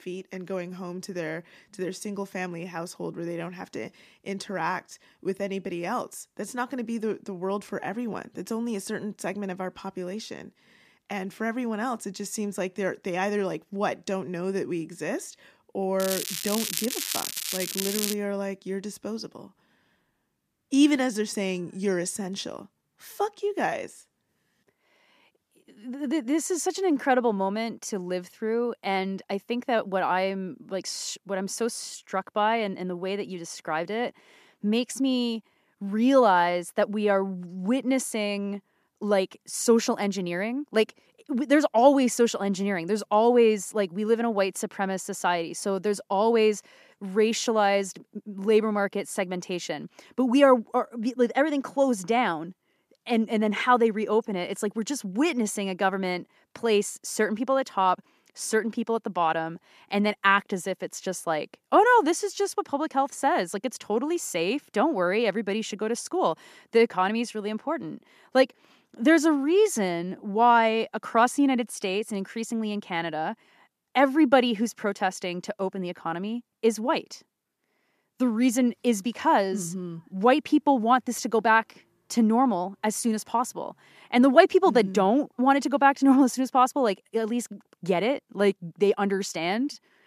feet and going home to their to their single family household where they don't have to interact with anybody else. That's not going to be the the world for everyone. That's only a certain segment of our population, and for everyone else, it just seems like they're they either like what don't know that we exist. Or don't give a fuck. Like literally are like, you're disposable. Even as they're saying you're essential. Fuck you guys. This is such an incredible moment to live through. And I think that what I'm like what I'm so struck by and, and the way that you described it makes me realize that we are witnessing like social engineering like, there's always social engineering. There's always like we live in a white supremacist society, so there's always racialized labor market segmentation. But we are, are like everything closed down, and and then how they reopen it. It's like we're just witnessing a government place certain people at the top, certain people at the bottom, and then act as if it's just like oh no, this is just what public health says. Like it's totally safe. Don't worry. Everybody should go to school. The economy is really important. Like. There's a reason why, across the United States and increasingly in Canada, everybody who's protesting to open the economy is white. The reason is because mm-hmm. white people want this to go back to normal as soon as possible. And the white people mm-hmm. that don't want it to go back to normal as soon as possible, like, at least get it, like, they understand